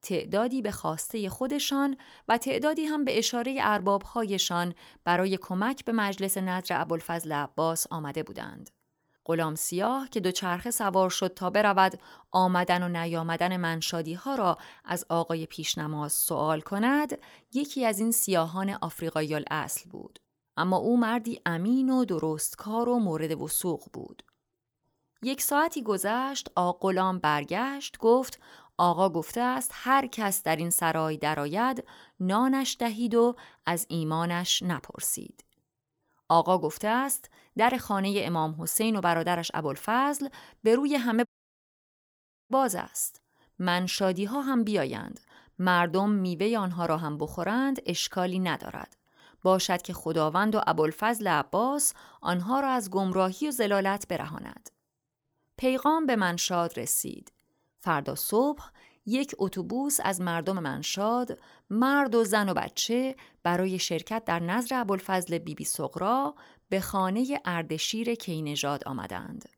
تعدادی به خواسته خودشان و تعدادی هم به اشاره اربابهایشان برای کمک به مجلس نظر ابوالفضل عب عباس آمده بودند. غلام سیاه که دو چرخه سوار شد تا برود آمدن و نیامدن منشادی ها را از آقای پیشنماز سوال کند، یکی از این سیاهان آفریقایی اصل بود. اما او مردی امین و درست کار و مورد وسوق بود. یک ساعتی گذشت آقلام آق برگشت گفت آقا گفته است هر کس در این سرای درآید نانش دهید و از ایمانش نپرسید. آقا گفته است در خانه امام حسین و برادرش ابوالفضل به روی همه باز است. من شادی ها هم بیایند. مردم میوه آنها را هم بخورند اشکالی ندارد. باشد که خداوند و ابوالفضل عب عباس آنها را از گمراهی و زلالت برهاند. پیغام به منشاد رسید. فردا صبح یک اتوبوس از مردم منشاد، مرد و زن و بچه برای شرکت در نظر عبالفضل بیبی بی, بی سغرا به خانه اردشیر کینژاد آمدند.